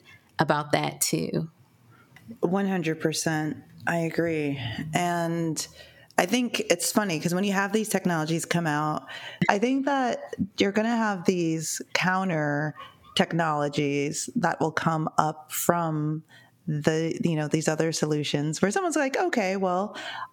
about that too 100% i agree and I think it's funny because when you have these technologies come out, I think that you're gonna have these counter technologies that will come up from the, you know, these other solutions where someone's like, okay, well,